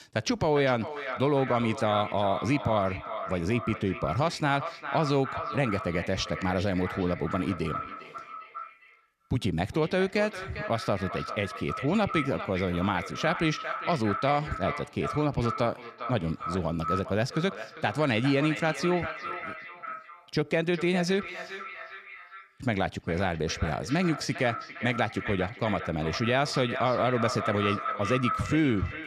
Tehát csupa olyan dolog, amit a, az ipar vagy az építőipar használ, azok rengeteget estek már az elmúlt hónapokban idén. Putyin megtolta őket, azt tartott egy, egy-két hónapig, akkor az a március-április, azóta eltett két hónap, azóta nagyon zuhannak ezek az eszközök. Tehát van egy ilyen infláció öh, csökkentő tényező, és meglátjuk, hogy az RBS az megnyugszik-e, meglátjuk, hogy a kamatemelés. Ugye az, hogy arról beszéltem, hogy az egyik fő